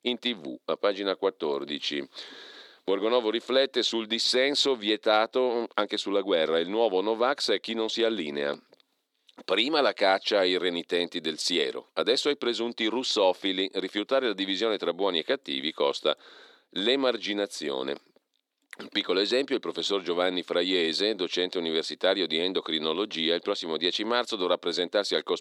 in tv, a pagina 14. Borgonovo riflette sul dissenso vietato anche sulla guerra. Il nuovo Novax è chi non si allinea. Prima la caccia ai renitenti del siero, adesso ai presunti russofili. Rifiutare la divisione tra buoni e cattivi costa l'emarginazione. Un piccolo esempio: il professor Giovanni Fraiese, docente universitario di endocrinologia, il prossimo 10 marzo dovrà presentarsi al